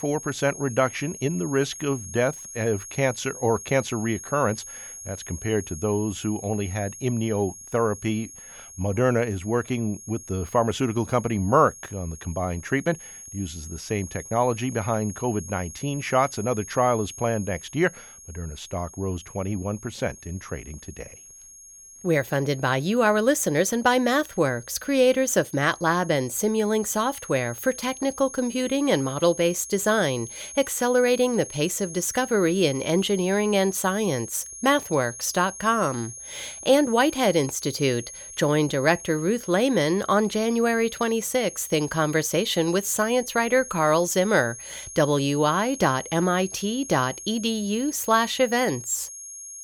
44% reduction in the risk of death of cancer or cancer reoccurrence. That's compared to those who only had immunotherapy. Moderna is working with the pharmaceutical company Merck on the combined treatment uses the same technology behind COVID-19 shots another trial is planned next year Moderna stock rose 21% in trading today we're funded by you, our listeners, and by MathWorks, creators of MATLAB and Simulink Software for technical computing and model-based design, accelerating the pace of discovery in engineering and science, mathworks.com. And Whitehead Institute join director Ruth Lehman on january twenty sixth in conversation with science writer Carl Zimmer, wi.mit.edu events